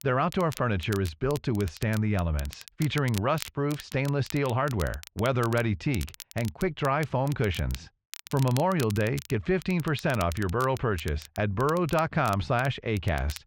Their outdoor furniture is built to withstand the elements, featuring rust-proof stainless steel hardware, weather-ready teak, and quick-dry foam cushions. For Memorial Day, get 15% off your Burrow purchase at burrow.com/acast,